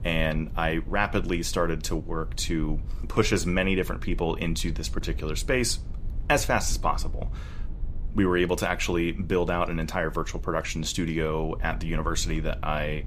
And I rapidly started to work to push as many different people into this particular space as fast as possible. We were able to actually build out an entire virtual production studio at the university that I